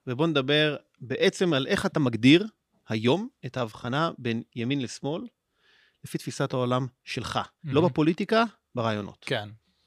ובואו נדבר בעצם על איך אתה מגדיר היום את ההבחנה בין ימין לשמאל, לפי תפיסת העולם שלך. לא בפוליטיקה, ברעיונות. כן.